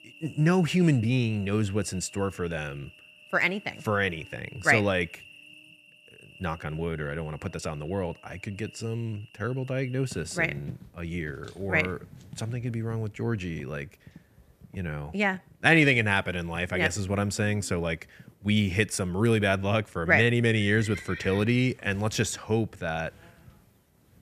no human being knows what's in store for them for anything for anything. Right. So like knock on wood or I don't want to put this out in the world I could get some terrible diagnosis right. in a year or right. something could be wrong with Georgie like you know yeah anything can happen in life I yeah. guess is what I'm saying so like we hit some really bad luck for right. many many years with fertility and let's just hope that